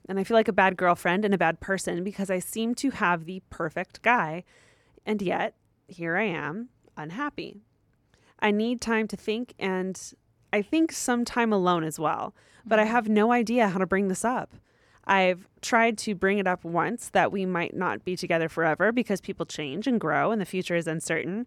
and I feel like a bad girlfriend and a bad person because I seem to have the perfect guy, and yet here I am, unhappy. I need time to think and I think sometime alone as well, but I have no idea how to bring this up. I've tried to bring it up once that we might not be together forever because people change and grow and the future is uncertain,